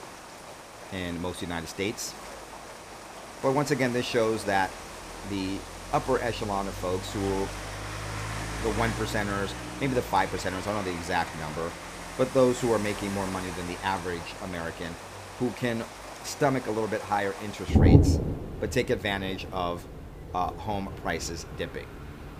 in most of the United States. But once again, this shows that the upper echelon of folks who are the 1%ers, maybe the 5%ers, I don't know the exact number, but those who are making more money than the average American who can stomach a little bit higher interest rates but take advantage of. Uh, home prices dipping.